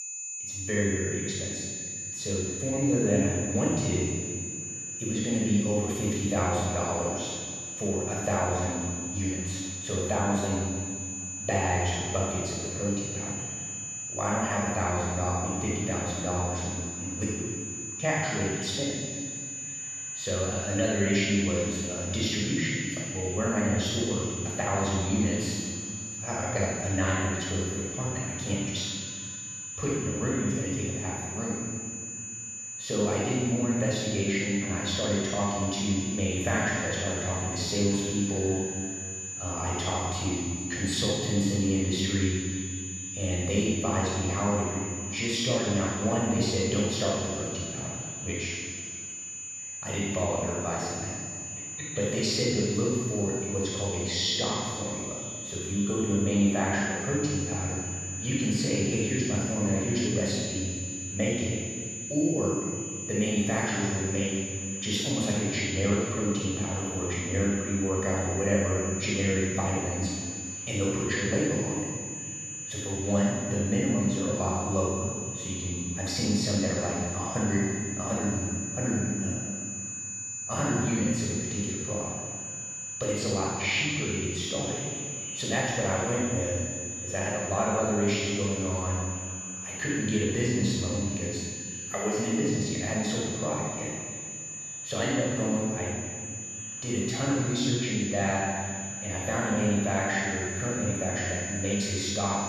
It's very, very expensive. So the formula that I wanted, it was going to be over fifty thousand dollars for a thousand units. So a thousand bags or buckets of the protein powder. Well, I don't have a thousand. I mean, fifty thousand dollars in in liquid cash ready to spend. So another issue was uh, distribution. It's like, well, where am I going to store a thousand units? The powder. I've got a 900 square foot apartment. I can't just put it in a room. It's going to take up half the room. So I did more investigation and I started talking to manufacturers. I started talking to salespeople. Uh, I talked to consultants in the industry and they advised me, Howard, if you're just starting out one, they said don't start with the protein powder, which I didn't follow their advice on that. but they said to look for what's called a stock formula. So if you go to a manufacturer of a protein powder, you can say, "Hey, here's my formula, here's the recipe, make it or the manufacturers will make just almost like a generic protein powder or a generic pre-workout or whatever generic vitamins and they'll put your label on it. So for one, the minimums are a lot lower so you can I've seen some that are like a hundred a hundred and hundred uh, 100 units of a particular product, but it's a lot cheaper to get started. So that's what I went with because I had a lot of other issues going on. I couldn't get a business loan because I wasn't in business yet. I hadn't sold the product yet. So I ended up going, I did a ton of research into that and I found a manufacturer, the current manufacturer that makes a stock